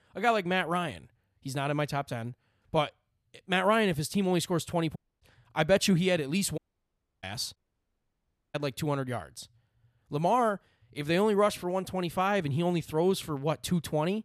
a guy like Matt Ryan he's not in my top 10 but Matt Ryan if his team only scores 20 points i bet you he had at least pass had like 200 yards lamar if they only rush for 125 and he only throws for what 220